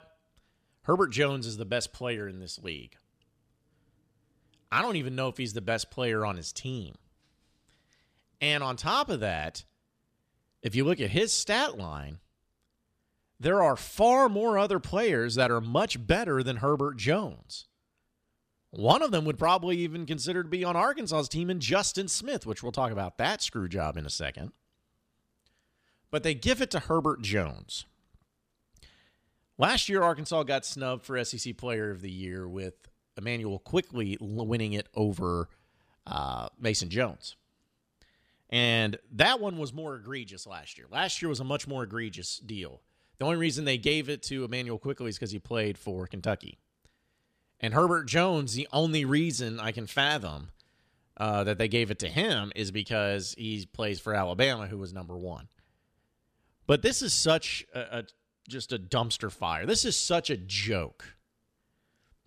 Herbert Jones is the best player in this league. I don't even know if he's the best player on his team. And on top of that, if you look at his stat line, there are far more other players that are much better than Herbert Jones. One of them would probably even consider to be on Arkansas's team in Justin Smith, which we'll talk about that screw job in a second. But they give it to Herbert Jones. Last year, Arkansas got snubbed for SEC Player of the Year with Emmanuel quickly winning it over uh, Mason Jones and that one was more egregious last year. last year was a much more egregious deal. the only reason they gave it to emmanuel quickly is because he played for kentucky. and herbert jones, the only reason i can fathom uh, that they gave it to him is because he plays for alabama, who was number one. but this is such a, a, just a dumpster fire. this is such a joke.